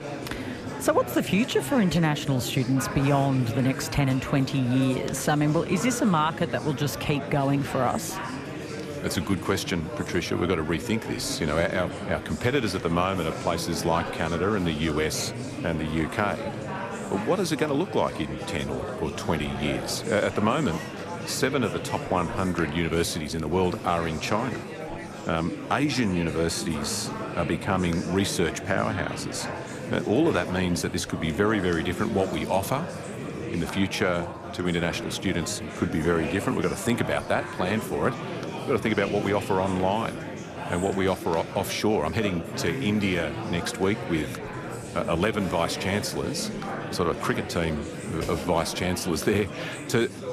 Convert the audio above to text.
So what's the future for international students beyond the next 10 and 20 years? I mean, well, is this a market that will just keep going for us? That's a good question, Patricia. We've got to rethink this. You know, our, our competitors at the moment are places like Canada and the US and the UK. But what is it going to look like in 10 or, or 20 years? Uh, at the moment, seven of the top 100 universities in the world are in China. Um, Asian universities... Are becoming research powerhouses. Now, all of that means that this could be very, very different. What we offer in the future to international students could be very different. We've got to think about that, plan for it. We've got to think about what we offer online and what we offer off- offshore. I'm heading to India next week with uh, 11 vice chancellors. Sort of a cricket team of vice chancellors there to,